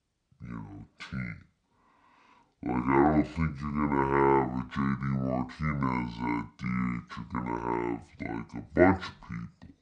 you know team like i don't think you're going to have a jd martinez at dh you're going to have like a bunch of people